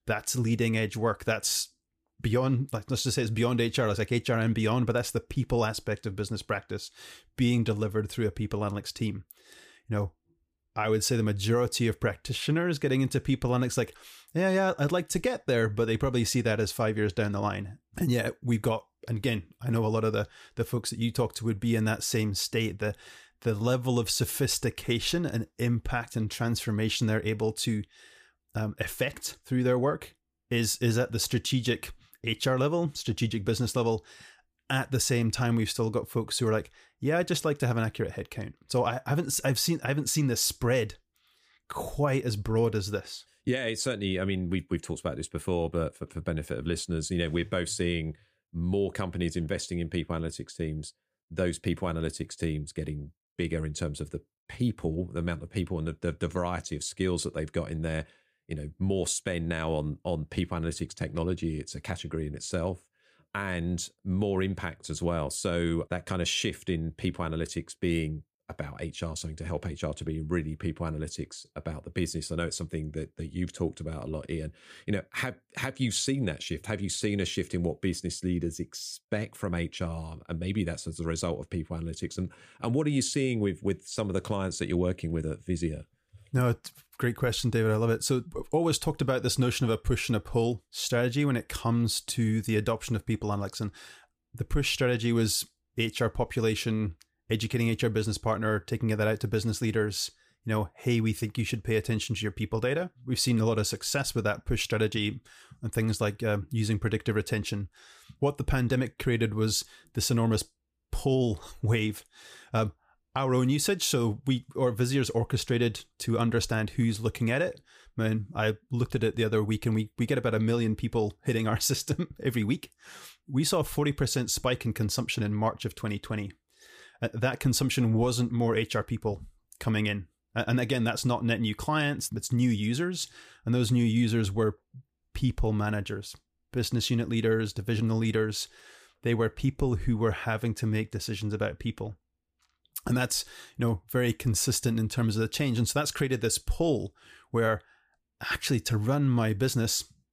That's leading edge work. That's Beyond, like, let's just say it's beyond HR. It's like hr and beyond, but that's the people aspect of business practice being delivered through a people analytics team. You know, I would say the majority of practitioners getting into people analytics, like, yeah, yeah, I'd like to get there, but they probably see that as five years down the line. And yet we've got, and again, I know a lot of the the folks that you talk to would be in that same state. the The level of sophistication and impact and transformation they're able to affect um, through their work is is at the strategic. HR level, strategic business level. At the same time, we've still got folks who are like, yeah, I'd just like to have an accurate headcount. So I haven't I've seen I haven't seen the spread quite as broad as this. Yeah, it's certainly, I mean, we've we've talked about this before, but for for benefit of listeners, you know, we're both seeing more companies investing in people analytics teams, those people analytics teams getting bigger in terms of the people, the amount of people and the the, the variety of skills that they've got in there you know, more spend now on on people analytics technology. It's a category in itself, and more impact as well. So that kind of shift in people analytics being about HR, something to help HR to be really people analytics about the business. I know it's something that, that you've talked about a lot, Ian. You know, have have you seen that shift? Have you seen a shift in what business leaders expect from HR? And maybe that's as a result of people analytics. And and what are you seeing with with some of the clients that you're working with at Vizier? no it's great question david i love it so we've always talked about this notion of a push and a pull strategy when it comes to the adoption of people analytics and the push strategy was hr population educating hr business partner taking that out to business leaders you know hey we think you should pay attention to your people data we've seen a lot of success with that push strategy and things like uh, using predictive retention what the pandemic created was this enormous pull wave um, our own usage, so we our visitors orchestrated to understand who's looking at it. When I looked at it the other week and we, we get about a million people hitting our system every week. We saw a 40% spike in consumption in March of 2020. That consumption wasn't more HR people coming in. And again, that's not net new clients, that's new users. And those new users were people managers, business unit leaders, divisional leaders. They were people who were having to make decisions about people. And that's you know very consistent in terms of the change, and so that's created this pull where actually to run my business,